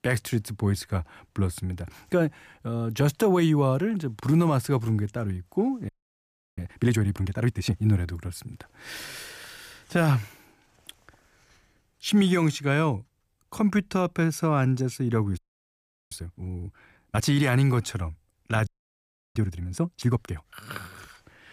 백스트리트 보이스가 불렀습니다 그러니까 어, Just the way you are를 브루노 마스가 부른게 따로 있고 예, 빌리 조엘이 부른게 따로 있듯이 이 노래도 그렇습니다 자심미경씨가요 컴퓨터 앞에서 앉아서 일하고 있어요 오, 마치 일이 아닌것처럼 라디오를 들으면서 즐겁게요